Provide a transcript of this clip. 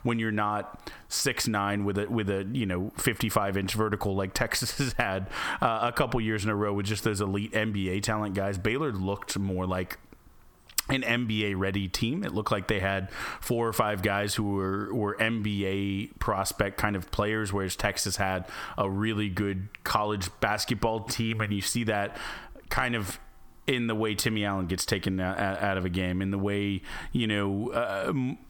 when you're not six nine with a with a you know fifty five inch vertical like Texas has had uh, a couple years in a row with just those elite NBA talent guys. Baylor looked more like an MBA ready team it looked like they had four or five guys who were were MBA prospect kind of players whereas Texas had a really good college basketball team and you see that kind of in the way Timmy Allen gets taken out of a game, in the way you know uh,